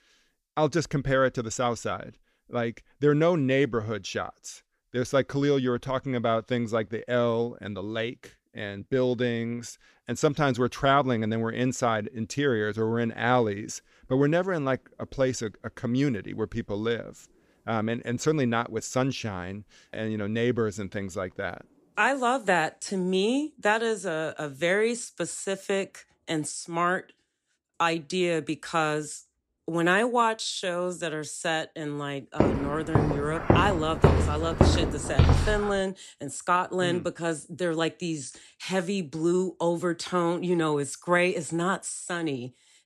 I'll just compare it to the South Side. Like there are no neighborhood shots. There's like Khalil, you were talking about things like the L and the lake and buildings, and sometimes we're traveling and then we're inside interiors or we're in alleys, but we're never in like a place, a, a community where people live, um, and and certainly not with sunshine and you know neighbors and things like that. I love that. To me, that is a, a very specific and smart idea because. When I watch shows that are set in like uh, Northern Europe, I love those. I love the shit that's set in Finland and Scotland mm-hmm. because they're like these heavy blue overtone, you know, it's gray, it's not sunny.